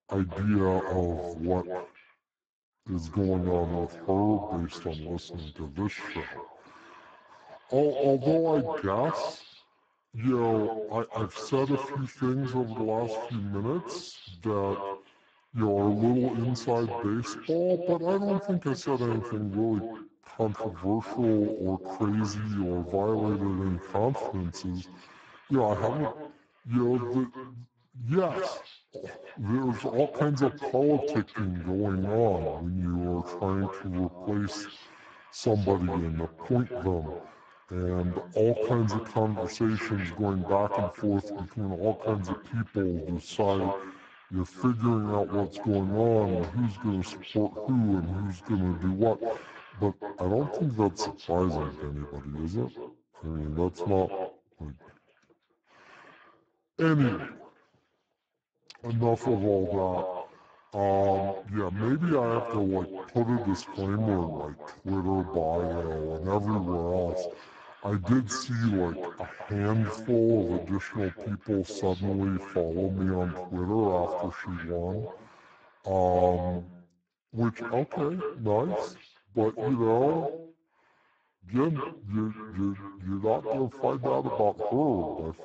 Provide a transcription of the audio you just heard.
idea of what is going on with her based on listening to this show. although I guess. You know, I, I've said a few things over the last few minutes that, you know, are a little inside baseball, but I don't think I said anything really controversial or crazy or violated any confidences. You know, I haven't, you know, that, yes, there's all kinds of politicking going on when you are trying to replace somebody and appoint them and all kinds of conversations going back and forth between all kinds of people decide, you know, figuring out what's going on and who's going to support who and who's going to do what. But I don't think that's surprising to anybody, is it? I mean, that's not like anyway enough of all that um, yeah maybe i have to like put a disclaimer in my twitter bio and everywhere else i did see like a handful of additional people suddenly follow me on twitter after she won um, which okay nice but you know again you're, you're not going to find out about her by